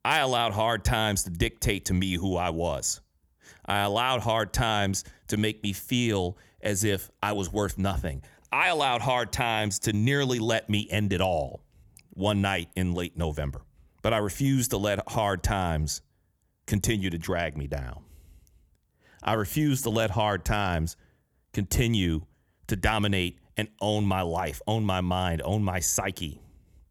I allowed hard times to dictate to me who I was. I allowed hard times to make me feel as if I was worth nothing. I allowed hard times to nearly let me end it all one night in late November but I refused to let hard times continue to drag me down I refuse to let hard times continue to dominate and own my life own my mind own my psyche